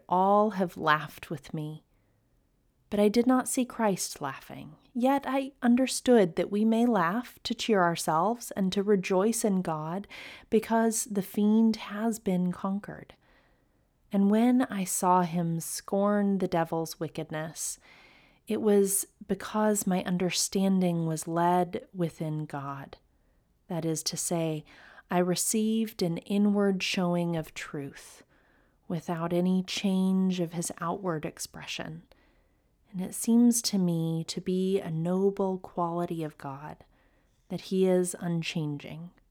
all have laughed with me. But I did not see Christ laughing, yet I understood that we may laugh to cheer ourselves and to rejoice in God because the fiend has been conquered. And when I saw him scorn the devil's wickedness, it was because my understanding was led within God. That is to say, I received an inward showing of truth without any change of his outward expression. And it seems to me to be a noble quality of God, that He is unchanging.